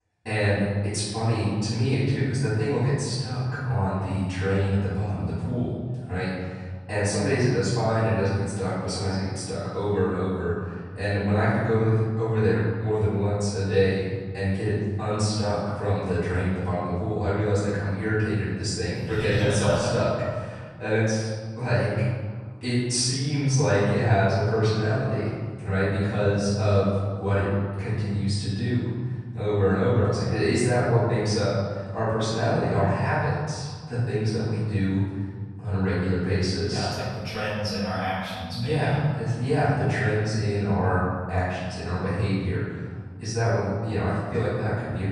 and it's funny to me too because the thing will get stuck on the drain at the bottom of the pool yeah. right and some days it does fine and it doesn't get stuck but sometimes it gets stuck over and over and when i have to go th- over there more than once a day and get it unstuck from the drain at the bottom of the pool i realize like i'm irritated at this thing for getting itself stuck and it's like it seems like it has a personality, yeah. right? Because of what it continues to do over and over. And I was like, okay. is that what makes up our personality, our habits, the things that we do on a regular basis? Yeah, it's like the trends in our actions, maybe. Yeah. As, yeah, the trends in our actions, in our behavior. Is that what, you know, I feel like that could be a